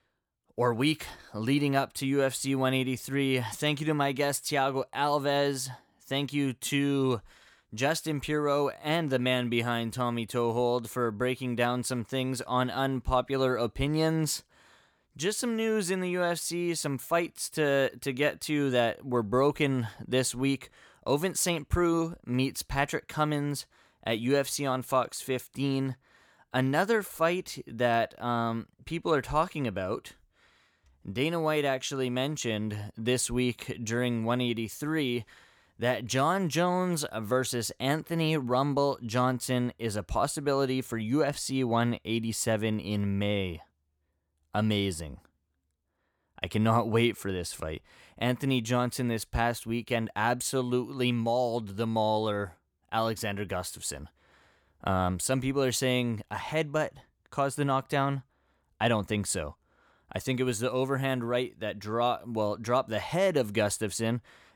or week leading up to UFC 183. Thank you to my guest, Tiago Alves. Thank you to Justin Puro and the man behind Tommy Toehold for breaking down some things on unpopular opinions just some news in the ufc some fights to, to get to that were broken this week Ovin st preux meets patrick cummins at ufc on fox 15 another fight that um, people are talking about dana white actually mentioned this week during 183 that john jones versus anthony rumble johnson is a possibility for ufc 187 in may Amazing. I cannot wait for this fight. Anthony Johnson this past weekend absolutely mauled the mauler Alexander Gustafson. Um, some people are saying a headbutt caused the knockdown. I don't think so. I think it was the overhand right that dro- well, dropped the head of Gustavson